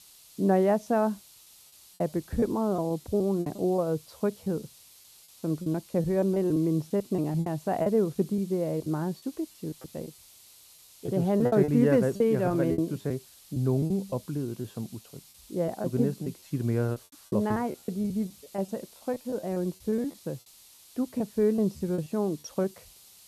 når jeg så er bekymret over brugen af ordet tryghed, som du nok kan høre mellem mine sætninger her, så er det jo, fordi det er et meget subjektivt begreb. Ja, du, du, det handler du siger, jo dybest set om, ved, om en, ved, du siger, nogen oplevede det som utrygt. Ja, og du kan det, næsten ikke sige det mere fluffy. Nej, fordi vi, altså, tryghed er jo en følelse. Du kan føle en situation tryg.